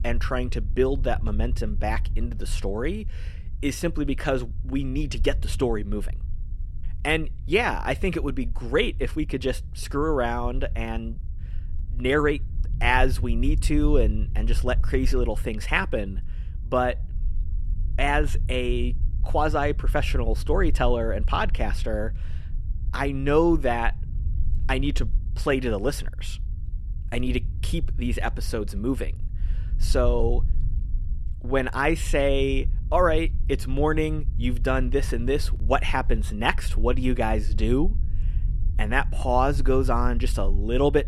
and trying to build that momentum back into the story is simply because we need to get the story moving. And yeah, I think it would be great if we could just screw around and narrate as we need to and and just let crazy little things happen, but as a quasi professional storyteller and podcaster, I know that I need to play to the listeners. I need to keep these episodes moving. So when I say all right, it's morning. You've done this and this. What happens next? What do you guys do? And that pause goes on just a little bit